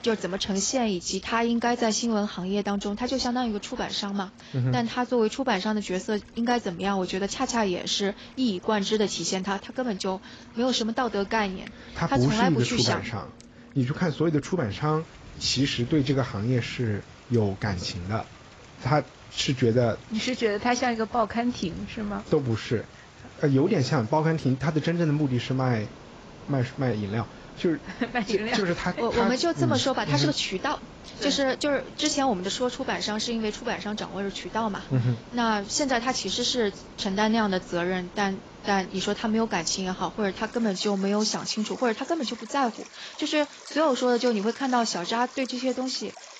就怎么呈现，以及他应该在新闻行业当中，他就相当于一个出版商嘛。嗯、但他作为出版商的角色应该怎么样？我觉得恰恰也是一以贯之的体现。他，他根本就没有什么道德概念，他,是一个出版商他从来不去想。你去看所有的出版商，其实对这个行业是有感情的，他是觉得你是觉得他像一个报刊亭是吗？都不是，呃，有点像报刊亭。他的真正的目的是卖。卖卖饮料，就是 卖饮料，就、就是他。他我我们就这么说吧，嗯、他是个渠道，就是就是之前我们的说出版商是因为出版商掌握着渠道嘛。那现在他其实是承担那样的责任，但但你说他没有感情也好，或者他根本就没有想清楚，或者他根本就不在乎。就是所有说的，就你会看到小扎对这些东西